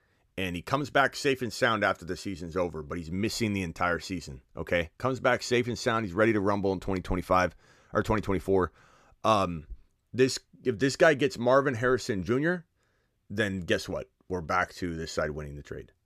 and he comes back safe and sound after the season's over, but he's missing the entire season. Okay. Comes back safe and sound. He's ready to rumble in 2025 or 2024. Um, this, if this guy gets Marvin Harrison Jr., then guess what? We're back to this side winning the trade.